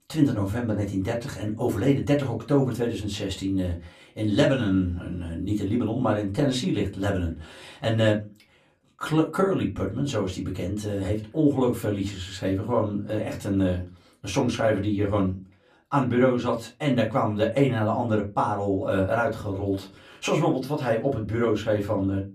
20 november 1930 en overleden 30 oktober 2016 uh, in Lebanon. En, uh, niet in Libanon, maar in Tennessee ligt Lebanon. En uh, Cl- Curly Putman, zo is hij bekend, uh, heeft ongelooflijk veel liedjes geschreven. Gewoon uh, echt een, uh, een songschrijver die je uh, gewoon... Aan het bureau zat en daar kwam de een na de andere parel uh, eruit gerold. Zoals bijvoorbeeld wat hij op het bureau schreef van uh,